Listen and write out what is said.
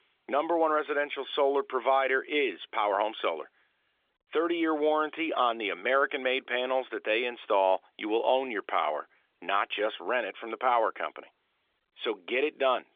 Number one residential solar provider is Power Home Solar. 30 year warranty on the American made panels that they install. You will own your power, not just rent it from the power company. So get it done.